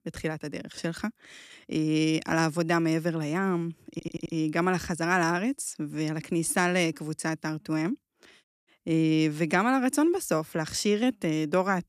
בתחילת הדרך שלך, על העבודה מעבר לים, גם על החזרה לארץ ועל הכניסה לקבוצת ארטואם, וגם על הרצון בסוף להכשיר את דור